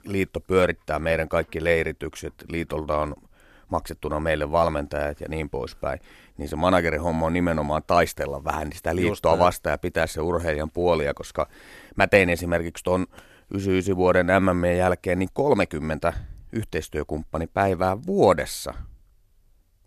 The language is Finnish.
liitto pyörittää meidän kaikki leiritykset, liitolta on maksettuna meille valmentajat ja niin poispäin, niin se managerin on nimenomaan taistella vähän niin sitä liittoa vastaan ja pitää se urheilijan puolia, koska mä tein esimerkiksi tuon 99 vuoden MM jälkeen niin 30 päivää vuodessa.